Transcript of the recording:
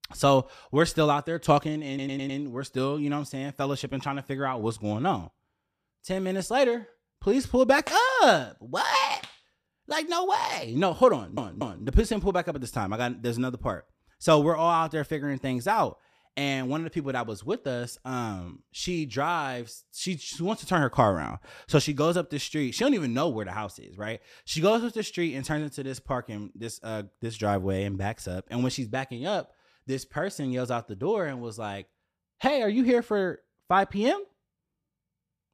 So we're still out there talking and we're still, you know what I'm saying, fellowship and trying to figure out what's going on. Ten minutes later, please pull back up. What? like no way no hold on the piss didn't pull back up at this time i got there's another part so we're all out there figuring things out and one of the people that was with us um she drives she she wants to turn her car around so she goes up the street she don't even know where the house is right she goes up the street and turns into this parking this uh this driveway and backs up and when she's backing up this person yells out the door and was like hey are you here for 5 p.m